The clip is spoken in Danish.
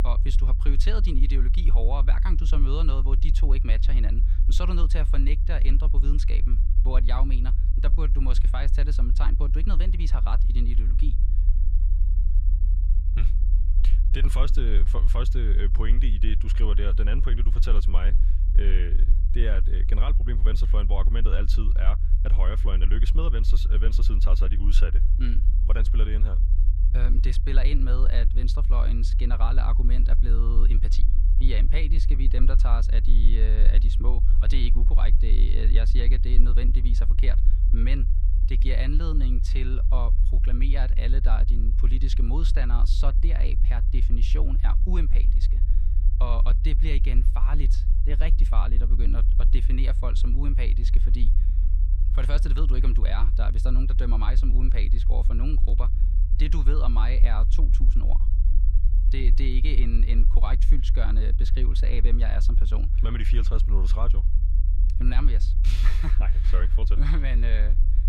Og hvis du har prioriteret din ideologi hårdere, hver gang du så møder noget, hvor de to ikke matcher hinanden, men så er du nødt til at fornægte og ændre på videnskaben, hvor jeg mener, at der burde du måske faktisk tage det som et tegn på, at du ikke nødvendigvis har ret i din ideologi. Hmm. Det er den første, for, første pointe i det, du skriver der. Den anden pointe, du fortæller til mig, øh, det er et generelt problem på venstrefløjen, hvor argumentet altid er, at højrefløjen er lykkes med, og venstres, øh, venstresiden tager sig af de udsatte. Mm. Hvordan spiller det ind her? Øhm, det spiller ind med, at venstrefløjens generelle argument er blevet empati. Vi er empatiske, vi er dem, der tager os af de, øh, de små, og det er ikke ukorrekt. Det, jeg siger ikke, at det nødvendigvis er forkert, men... Det giver anledning til at proklamere, at alle, der er dine politiske modstandere, så deraf per definition er uempatiske. Og, og det bliver igen farligt. Det er rigtig farligt at begynde at, at, definere folk som uempatiske, fordi for det første det ved du ikke, om du er. Der, hvis der er nogen, der dømmer mig som uempatisk over for nogle grupper, det du ved om mig er 2.000 år. Det, det er ikke en, en korrekt fyldskørende beskrivelse af, hvem jeg er som person. Hvad med de 54 minutters radio? Nærmest. Yes. Nej, sorry. Fortsæt. Men... Øh...